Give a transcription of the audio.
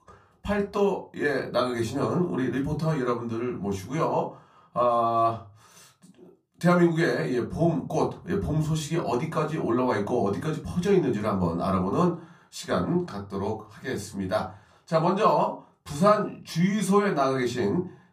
8도에 나가 계시는 우리 리포터 여러분들을 모시고요. 아~ 어, 대한민국의 봄꽃 봄 소식이 어디까지 올라와 있고 어디까지 퍼져 있는지를 한번 알아보는 시간 갖도록 하겠습니다 자 먼저 부산 주유소에 나가 계신